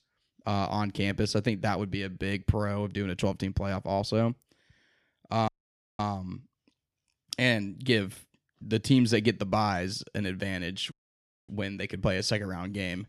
Uh, on campus i think that would be a big pro of doing a 12 team playoff also um, and give the teams that get the buys an advantage when they could play a second round game